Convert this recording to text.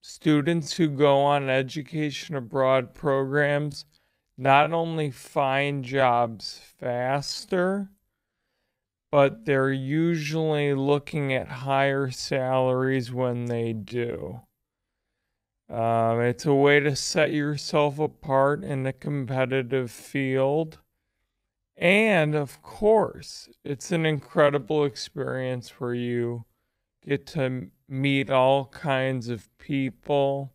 students who go on education abroad programs not only find jobs faster, but they're usually looking at higher salaries when they do. Uh, it's a way to set yourself apart in a competitive field. And of course, it's an incredible experience where you get to meet all kinds of people,